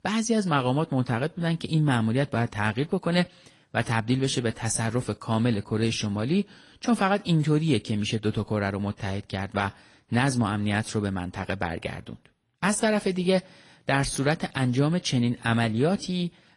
بعضی از مقامات معتقد بودن که این مأموریت باید تغییر بکنه و تبدیل بشه به تصرف کامل کره شمالی چون فقط اینطوریه که میشه دو تا کره رو متحد کرد و نظم و امنیت رو به منطقه برگردوند از طرف دیگه در صورت انجام چنین عملیاتی